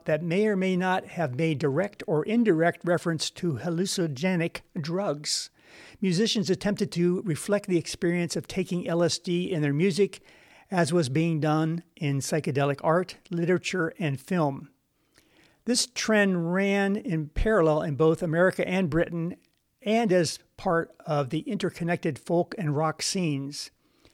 that may or may not have made direct or indirect reference to hallucinogenic drugs. Musicians attempted to reflect the experience of taking LSD in their music, as was being done in psychedelic art, literature, and film. This trend ran in parallel in both America and Britain, and as part of the interconnected folk and rock scenes.